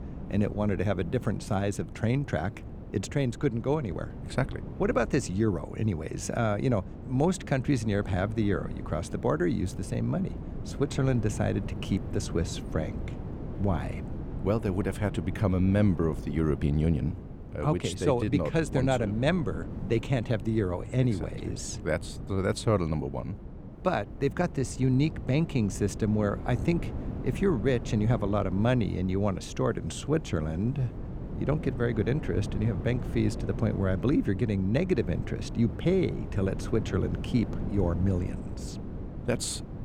and it wanted to have a different size of train track, its trains couldn't go anywhere. Exactly. What about this euro, anyways? Uh, you know, most countries in Europe have the euro. You cross the border, you use the same money. Switzerland decided to keep the Swiss franc. Why? Well, they would have had to become a member of the European Union. Uh, okay, which they so did because not they're not a to. member, they can't have the euro anyways. Exactly. That's, that's hurdle number one. But they've got this unique banking system where I think if you're rich and you have a lot of money and you want to store it in Switzerland, you don't get very good interest and you have bank fees to the point where I believe you're getting negative interest. You pay to let Switzerland keep your millions. That's...